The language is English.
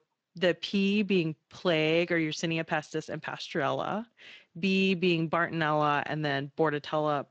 the P being plague or Yersinia pestis and Pastorella. B being Bartonella and then Bordetella